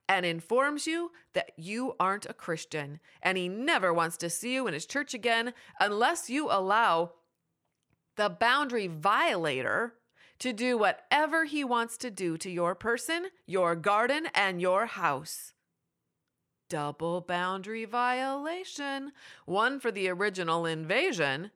and informs you that you aren't a Christian and he never wants to see you in his church again unless you allow the boundary violator to do whatever he wants to do to your person, your garden, and your house. Double boundary violation. One for the original invasion,